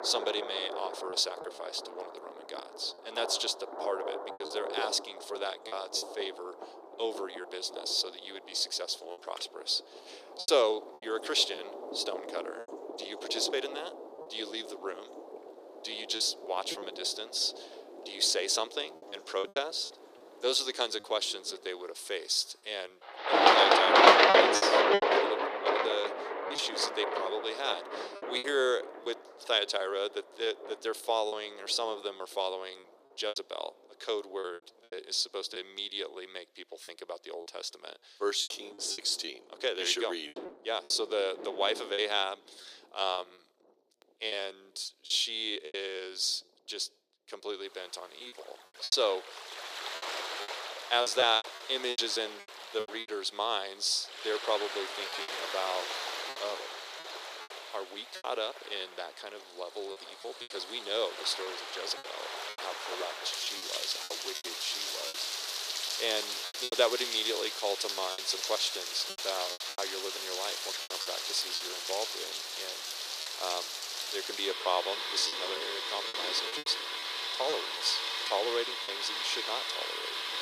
somebody may offer a sacrifice to one of the Roman gods. And that's just a part of it because they're asking for that God's favor over your business so that you would be successful and prosperous. Mm-hmm. So you're a Christian stonecutter. Do you participate in that? Do you leave the room? Do you just watch from a distance? Do you say something and protest? Those are the kinds of questions that they would have faced. And, you know, Thyatira, that's one of the one of the issues that they probably had. We hear with Thyatira that, the, that they're following or some of them are following Jezebel, a code word that is supposed to immediately make people think about the Old Testament. First King 16. Okay, there you, should you go. should read. Yeah, so the the wife of Ahab um and she is just completely bent on evil. So as that image is in the reader's minds, they're probably thinking about oh are we caught up in that kind of level of evil because we know the stories of Jezebel and how corrupt she was, how wicked she was. And you know that would immediately call to mind some questions about how you're living your life, what kind of practices you're involved in and um there can be a problem. This is another area of compromise of just tolerance mm-hmm. tolerating things that you should not tolerate,